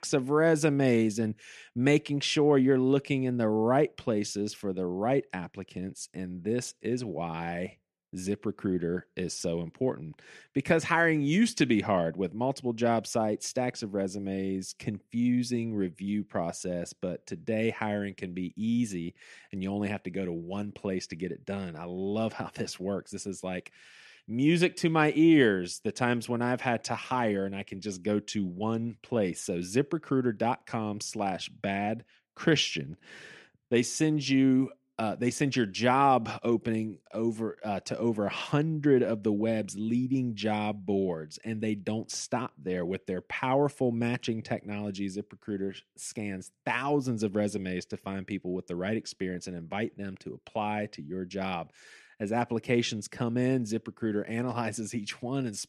of resumes and making sure you're looking in the right places for the right applicants. And this is why ZipRecruiter is so important. Because hiring used to be hard with multiple job sites, stacks of resumes, confusing review process. But today hiring can be easy and you only have to go to one place to get it done. I love how this works. This is like Music to my ears, the times when I've had to hire and I can just go to one place. So ZipRecruiter.com slash bad Christian. They send you uh, they send your job opening over uh, to over hundred of the web's leading job boards, and they don't stop there with their powerful matching technology. ZipRecruiter scans thousands of resumes to find people with the right experience and invite them to apply to your job. As applications come in, ZipRecruiter analyzes each one and